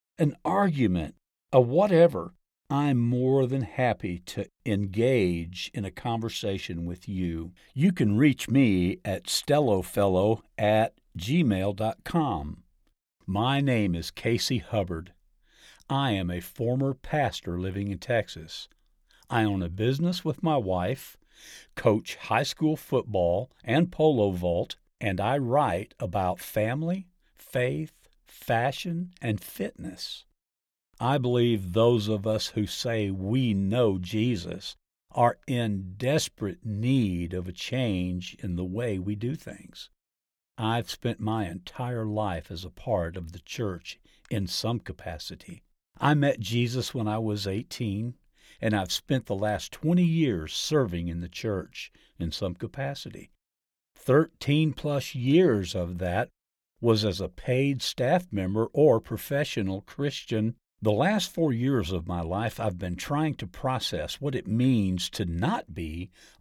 an argument a whatever i'm more than happy to engage in a conversation with you you can reach me at stellofellow at gmail.com my name is casey hubbard i am a former pastor living in texas i own a business with my wife coach high school football and polo vault and i write about family faith Fashion and fitness. I believe those of us who say we know Jesus are in desperate need of a change in the way we do things. I've spent my entire life as a part of the church in some capacity. I met Jesus when I was 18, and I've spent the last 20 years serving in the church in some capacity. Thirteen plus years of that. Was as a paid staff member or professional Christian. The last four years of my life, I've been trying to process what it means to not be